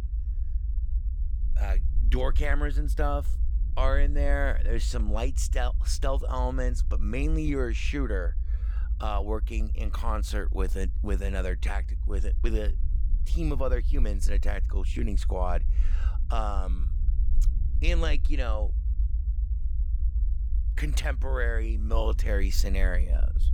uh, door cameras and stuff, are in there. There's some light stealth, stealth elements, but mainly you're a shooter uh, working in concert with it with another tactic with a, with a team of other humans in a tactical shooting squad, um, and like you know contemporary military scenarios